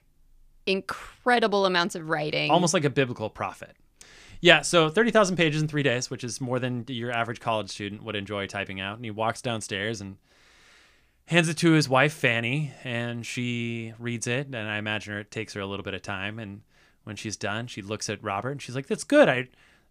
Incredible amounts of writing. Almost like a biblical prophet. Yeah, so 30,000 pages in three days, which is more than your average college student would enjoy typing out. And he walks downstairs and hands it to his wife, Fanny, and she reads it. And I imagine it takes her a little bit of time. And when she's done, she looks at Robert and she's like, That's good. I,